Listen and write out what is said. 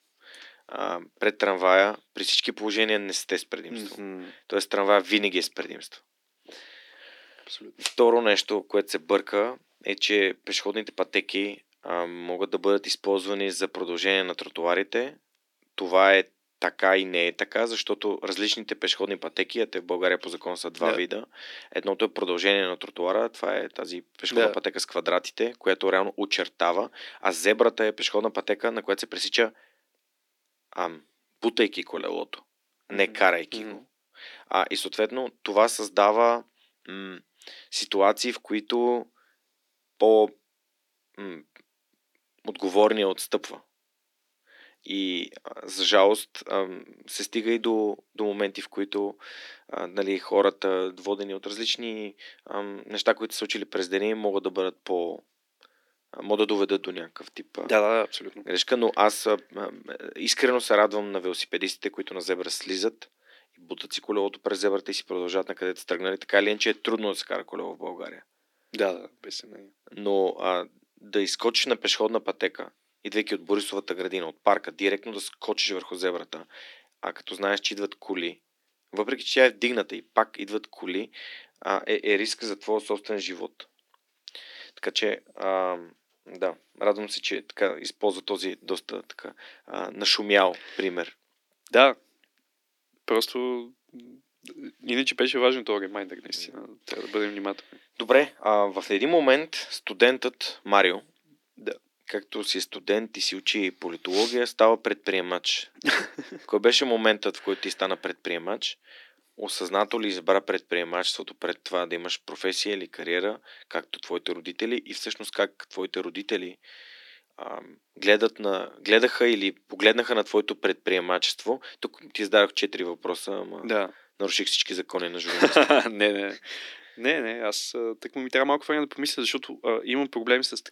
Пред трамвая, при всички положения, не сте с предимство. Mm-hmm. Тоест, трамвая винаги е с предимство. Второ нещо, което се бърка, е, че пешеходните пътеки могат да бъдат използвани за продължение на тротуарите. Това е. Така и не е така, защото различните пешеходни пътеки в България по закон са два yeah. вида. Едното е продължение на тротуара. Това е тази пешеходна yeah. пътека с квадратите, която реално очертава, а зебрата е пешеходна пътека, на която се пресича, ам, бутайки колелото, не карайки mm-hmm. го. А и съответно, това създава м, ситуации, в които по м, отговорния отстъпва. И а, за жалост а, се стига и до, до моменти, в които а, нали, хората, водени от различни а, неща, които са учили през деня, могат да бъдат по. мога да доведат до някакъв тип да, да, да, грешка. Но аз а, а, искрено се радвам на велосипедистите, които на зебра слизат и бутат си колелото през зебрата и си продължават накъдето са тръгнали. Така ли е, че е трудно да се кара колело в България. Да, да без съмнение. Но а, да изкочиш на пешеходна пътека идвайки от Борисовата градина, от парка, директно да скочиш върху зебрата, а като знаеш, че идват коли, въпреки, че тя е вдигната и пак идват коли, а, е, е риск за твоя собствен живот. Така че, а, да, радвам се, че така използва този доста така а, нашумял пример. Да, просто иначе беше важно този ремайндър, наистина. Трябва да бъдем внимателни. Добре, а, в един момент студентът Марио да. Както си студент и си учи и политология става предприемач кой беше моментът в който ти стана предприемач осъзнато ли избра предприемачеството пред това да имаш професия или кариера както твоите родители и всъщност как твоите родители а, гледат на гледаха или погледнаха на твоето предприемачество тук ти зададох четири въпроса ма... да наруших всички закони на живота не не. Не, не, аз а, така ми трябва малко време да помисля, защото а, имам проблеми с